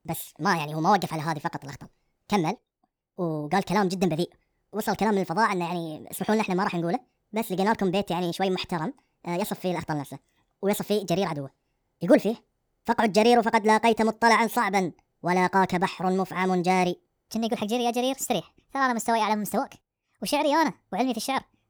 بس ما يعني هو ما وقف على هذه فقط الاخطل كمل وقال كلام جدا بذيء وصل الكلام من الفضاء ان يعني اسمحوا لنا احنا ما راح نقوله بس لقينا لكم بيت يعني شوي محترم يصف فيه الاخطل نفسه ويصف فيه جرير عدوه يقول فيه فاقعد جرير فقد لاقيت مطلعا صعبا ولاقاك بحر مفعم جاري جن يقول حق جرير يا جرير استريح ترى أنا مستوي أعلى من مستواك وشعري أنا وعلمي في الشعر